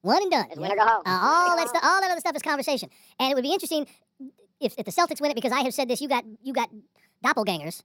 one and done. It's yeah. winter, go home. Uh, all winter that stuff. All that other stuff is conversation. And it would be interesting if, if the Celtics win it because I have said this you got you got doppelgangers